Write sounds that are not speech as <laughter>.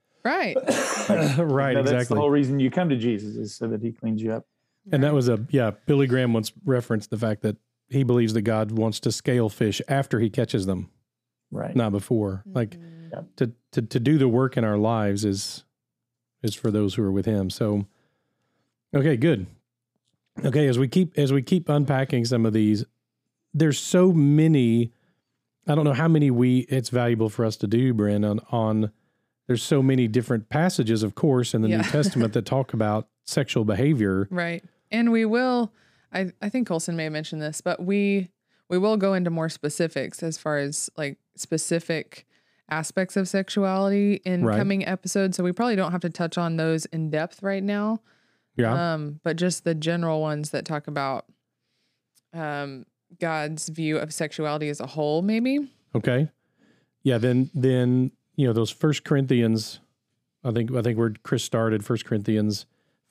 <laughs> right right <laughs> so exactly that's the whole reason you come to Jesus is so that he cleans you up, and right. that was a yeah Billy Graham once referenced the fact that he believes that God wants to scale fish after he catches them, right not before mm-hmm. like yeah. to to to do the work in our lives is is for those who are with him so okay, good okay as we keep as we keep unpacking some of these, there's so many I don't know how many we it's valuable for us to do brand on on, there's so many different passages of course in the yeah. new testament that talk about sexual behavior right and we will I, I think colson may have mentioned this but we we will go into more specifics as far as like specific aspects of sexuality in right. coming episodes so we probably don't have to touch on those in depth right now yeah um but just the general ones that talk about um god's view of sexuality as a whole maybe okay yeah then then you know those first corinthians i think i think we're chris started first corinthians